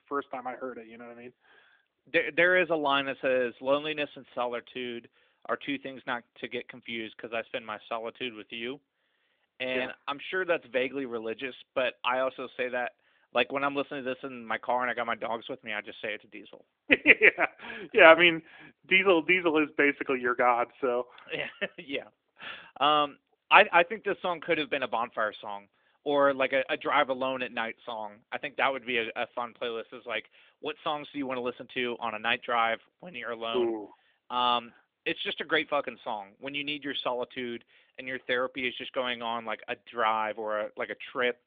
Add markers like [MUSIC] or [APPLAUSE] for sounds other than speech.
first time I heard it you know what I mean there, there is a line that says loneliness and solitude are two things not to get confused cuz I spend my solitude with you and yeah. I'm sure that's vaguely religious but I also say that like when I'm listening to this in my car and I got my dogs with me I just say it to diesel [LAUGHS] yeah yeah I mean diesel diesel is basically your god so [LAUGHS] yeah um I I think this song could have been a bonfire song or, like, a, a drive alone at night song. I think that would be a, a fun playlist. Is like, what songs do you want to listen to on a night drive when you're alone? Um, it's just a great fucking song when you need your solitude and your therapy is just going on like a drive or a, like a trip